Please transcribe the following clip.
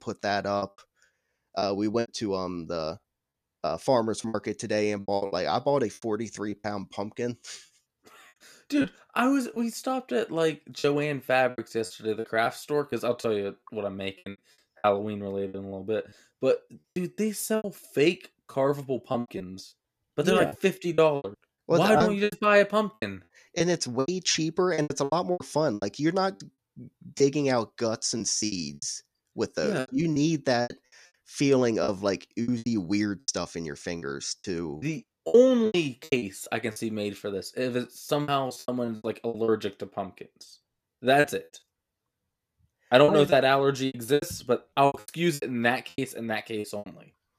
put that up. Uh we went to um the uh farmers market today and bought like I bought a 43 pound pumpkin. Dude, I was we stopped at like Joanne Fabrics yesterday, the craft store, because I'll tell you what I'm making Halloween related in a little bit. But dude they sell fake carvable pumpkins. But they're yeah. like $50. Well, Why the, don't I'm... you just buy a pumpkin? And it's way cheaper and it's a lot more fun like you're not digging out guts and seeds with those yeah. you need that feeling of like oozy weird stuff in your fingers too. The only case I can see made for this is it's somehow someone's like allergic to pumpkins. That's it. I don't All know right. if that allergy exists, but I'll excuse it in that case in that case only.